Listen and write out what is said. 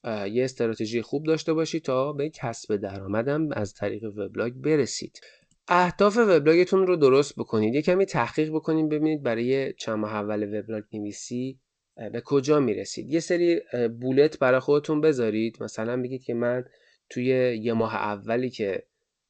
یه استراتژی خوب داشته باشید تا به کسب درآمدم از طریق وبلاگ برسید اهداف وبلاگتون رو درست بکنید یه کمی تحقیق بکنید ببینید برای چند ماه اول وبلاگ نویسی به کجا میرسید یه سری بولت برای خودتون بذارید مثلا بگید که من توی یه ماه اولی که